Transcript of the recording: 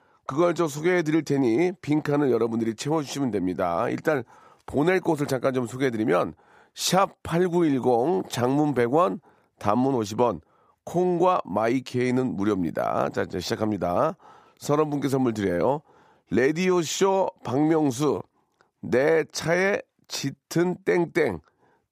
그걸 저 소개해 드릴 테니, 빈 칸을 여러분들이 채워주시면 됩니다. 일단, 보낼 곳을 잠깐 좀 소개해 드리면, 샵 8910, 장문 100원, 단문 50원, 콩과 마이 케이는 무료입니다. 자, 이제 시작합니다. 서른 분께 선물 드려요. 레디오쇼 박명수, 내 차에 짙은 땡땡,